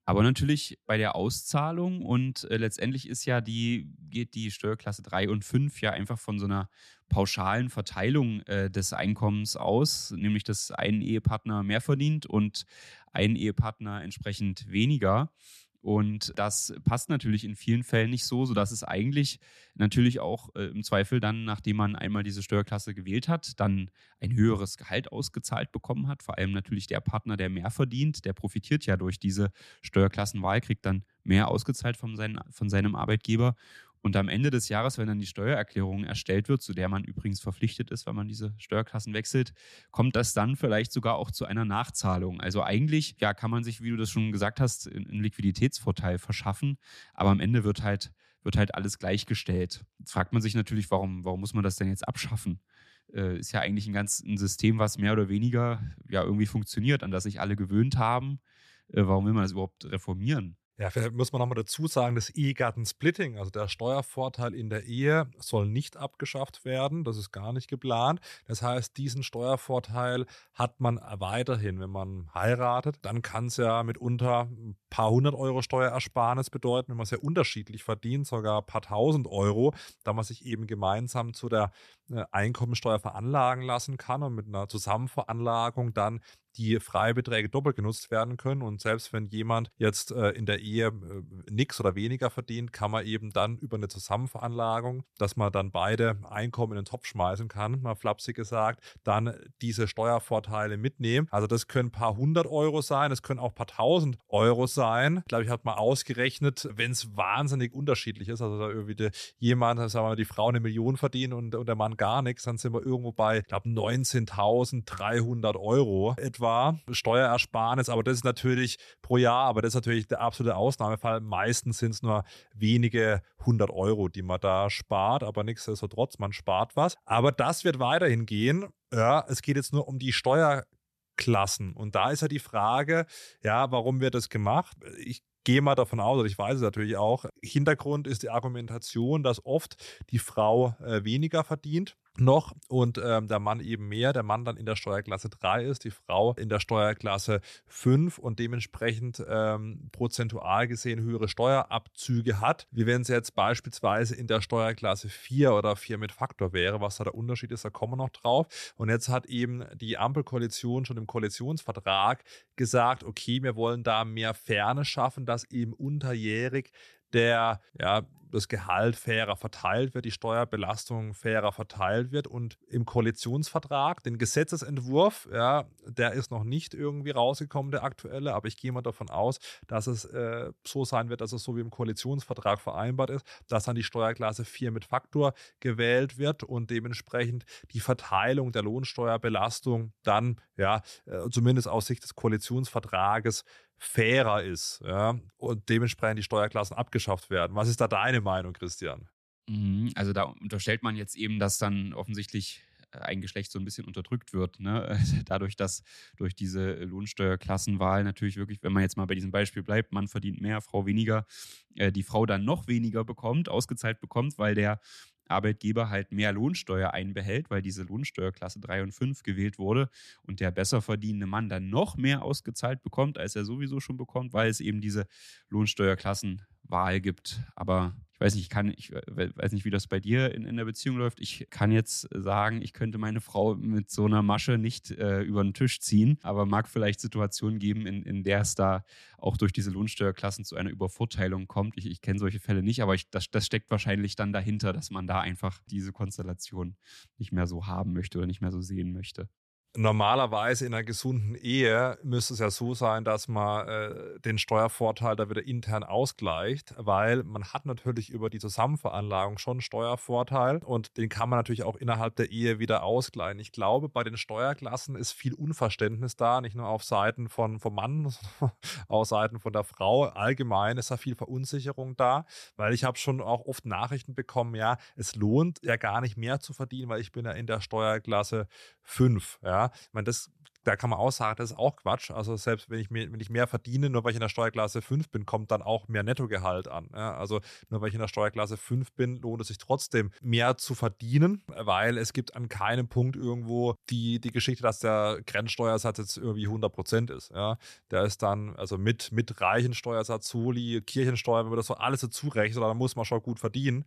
Aber natürlich bei der Auszahlung und äh, letztendlich ist ja die geht die Steuerklasse 3 und 5 ja einfach von so einer pauschalen Verteilung äh, des Einkommens aus, nämlich dass ein Ehepartner mehr verdient und ein Ehepartner entsprechend weniger. Und das passt natürlich in vielen Fällen nicht so, sodass es eigentlich natürlich auch äh, im Zweifel dann, nachdem man einmal diese Steuerklasse gewählt hat, dann ein höheres Gehalt ausgezahlt bekommen hat. Vor allem natürlich der Partner, der mehr verdient, der profitiert ja durch diese Steuerklassenwahl, kriegt dann mehr ausgezahlt von, seinen, von seinem Arbeitgeber. Und am Ende des Jahres, wenn dann die Steuererklärung erstellt wird, zu der man übrigens verpflichtet ist, wenn man diese Steuerklassen wechselt, kommt das dann vielleicht sogar auch zu einer Nachzahlung. Also eigentlich ja, kann man sich, wie du das schon gesagt hast, einen Liquiditätsvorteil verschaffen, aber am Ende wird halt, wird halt alles gleichgestellt. Jetzt fragt man sich natürlich, warum, warum muss man das denn jetzt abschaffen? Äh, ist ja eigentlich ein ganz ein System, was mehr oder weniger ja, irgendwie funktioniert, an das sich alle gewöhnt haben. Äh, warum will man das überhaupt reformieren? Ja, vielleicht muss man nochmal dazu sagen, das e splitting also der Steuervorteil in der Ehe soll nicht abgeschafft werden, das ist gar nicht geplant. Das heißt, diesen Steuervorteil hat man weiterhin, wenn man heiratet, dann kann es ja mitunter ein paar hundert Euro Steuerersparnis bedeuten, wenn man ja unterschiedlich verdient, sogar ein paar tausend Euro, da man sich eben gemeinsam zu der... Eine Einkommensteuer veranlagen lassen kann und mit einer Zusammenveranlagung dann die Freibeträge doppelt genutzt werden können. Und selbst wenn jemand jetzt in der Ehe nichts oder weniger verdient, kann man eben dann über eine Zusammenveranlagung, dass man dann beide Einkommen in den Topf schmeißen kann, mal flapsig gesagt, dann diese Steuervorteile mitnehmen. Also, das können ein paar hundert Euro sein, das können auch ein paar tausend Euro sein. Ich glaube, ich habe mal ausgerechnet, wenn es wahnsinnig unterschiedlich ist. Also, da irgendwie jemand, sagen wir mal, die Frau eine Million verdient und der Mann. Kann gar nichts, dann sind wir irgendwo bei, ich glaube, 19.300 Euro etwa. Steuerersparnis, aber das ist natürlich pro Jahr, aber das ist natürlich der absolute Ausnahmefall. Meistens sind es nur wenige 100 Euro, die man da spart, aber nichtsdestotrotz man spart was. Aber das wird weiterhin gehen. Ja, es geht jetzt nur um die Steuerklassen. Und da ist ja die Frage, ja, warum wird das gemacht? Ich mal davon aus, und ich weiß es natürlich auch. Hintergrund ist die Argumentation, dass oft die Frau weniger verdient. Noch und ähm, der Mann eben mehr, der Mann dann in der Steuerklasse 3 ist, die Frau in der Steuerklasse 5 und dementsprechend ähm, prozentual gesehen höhere Steuerabzüge hat, wie wenn es jetzt beispielsweise in der Steuerklasse 4 oder 4 mit Faktor wäre, was da der Unterschied ist, da kommen wir noch drauf. Und jetzt hat eben die Ampelkoalition schon im Koalitionsvertrag gesagt, okay, wir wollen da mehr Ferne schaffen, dass eben unterjährig der ja das Gehalt fairer verteilt wird, die Steuerbelastung fairer verteilt wird und im Koalitionsvertrag den Gesetzentwurf ja der ist noch nicht irgendwie rausgekommen der aktuelle, aber ich gehe mal davon aus, dass es äh, so sein wird, dass es so wie im Koalitionsvertrag vereinbart ist, dass dann die Steuerklasse 4 mit Faktor gewählt wird und dementsprechend die Verteilung der Lohnsteuerbelastung dann ja zumindest aus Sicht des Koalitionsvertrages, fairer ist, ja, und dementsprechend die Steuerklassen abgeschafft werden. Was ist da deine Meinung, Christian? Also da unterstellt man jetzt eben, dass dann offensichtlich ein Geschlecht so ein bisschen unterdrückt wird, ne? also dadurch, dass durch diese Lohnsteuerklassenwahl natürlich wirklich, wenn man jetzt mal bei diesem Beispiel bleibt, Mann verdient mehr, Frau weniger, die Frau dann noch weniger bekommt, ausgezahlt bekommt, weil der Arbeitgeber halt mehr Lohnsteuer einbehält, weil diese Lohnsteuerklasse 3 und 5 gewählt wurde und der besser verdienende Mann dann noch mehr ausgezahlt bekommt, als er sowieso schon bekommt, weil es eben diese Lohnsteuerklassenwahl gibt. Aber ich, kann, ich weiß nicht, wie das bei dir in, in der Beziehung läuft. Ich kann jetzt sagen, ich könnte meine Frau mit so einer Masche nicht äh, über den Tisch ziehen, aber mag vielleicht Situationen geben, in, in der es da auch durch diese Lohnsteuerklassen zu einer Übervorteilung kommt. Ich, ich kenne solche Fälle nicht, aber ich, das, das steckt wahrscheinlich dann dahinter, dass man da einfach diese Konstellation nicht mehr so haben möchte oder nicht mehr so sehen möchte. Normalerweise in einer gesunden Ehe müsste es ja so sein, dass man äh, den Steuervorteil da wieder intern ausgleicht, weil man hat natürlich über die Zusammenveranlagung schon einen Steuervorteil und den kann man natürlich auch innerhalb der Ehe wieder ausgleichen. Ich glaube, bei den Steuerklassen ist viel Unverständnis da, nicht nur auf Seiten von vom Mann, auch Seiten von der Frau, allgemein ist da viel Verunsicherung da, weil ich habe schon auch oft Nachrichten bekommen, ja, es lohnt ja gar nicht mehr zu verdienen, weil ich bin ja in der Steuerklasse 5. Ja, man das da kann man auch sagen, das ist auch Quatsch. Also selbst wenn ich, mehr, wenn ich mehr verdiene, nur weil ich in der Steuerklasse 5 bin, kommt dann auch mehr Nettogehalt an. Ja, also nur weil ich in der Steuerklasse 5 bin, lohnt es sich trotzdem, mehr zu verdienen, weil es gibt an keinem Punkt irgendwo die, die Geschichte, dass der Grenzsteuersatz jetzt irgendwie 100% ist. Ja, der ist dann also mit, mit Reichensteuersatz, Soli, Kirchensteuer, wenn man das so alles so zurecht oder dann muss man schon gut verdienen.